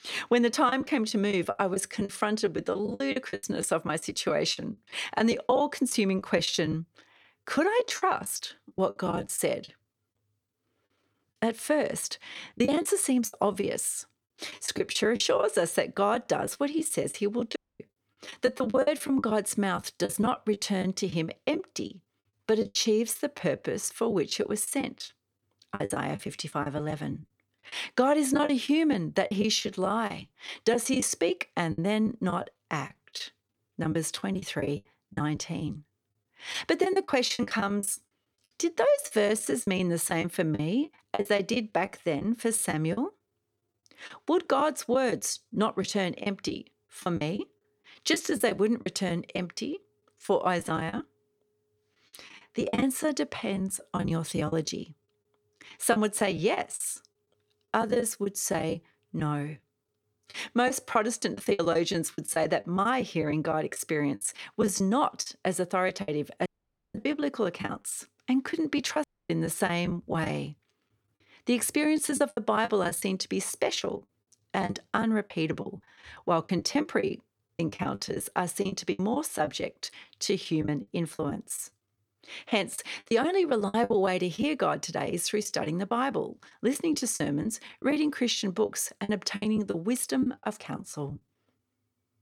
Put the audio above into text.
When the time came to move, I was confronted with the ludicrousness of my situation and the all consuming question could I trust what God said? At first, the answer seems obvious. Scripture assures us that God does what he says he will do, that the word from God's mouth does not return to him empty, but achieves the purpose for which it was sent. Isaiah 55 11. God is not a human that he should lie. Does he speak and then not act? Numbers 23 19. But then the question comes Did those verses mean the same for me as they did back then for Samuel? Would God's words not return empty for me, just as they wouldn't return empty for Isaiah? The answer depends on your theology. Some would say yes. Others would say no. Most Protestant theologians would say that my hearing guide experience was not as authoritative as the biblical accounts and couldn't be trusted in the same way. The experiences of the Bible are seen to be special and unrepeatable, while contemporary encounters are seen to be more subject to human influence. Hence, the only reliable way to hear God today is through studying the Bible, listening to sermons, reading Christian books, and obtaining the wisdom of counsel.